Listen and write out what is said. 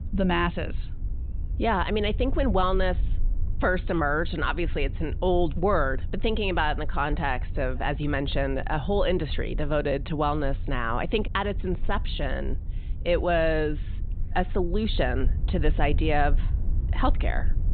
the masses? Yeah, I mean, I think when wellness first emerged, and obviously it's an old word, but thinking about it in the context of, as you mentioned, a whole industry devoted to wellness now, I think at its inception, it was a solution to this idea of healthcare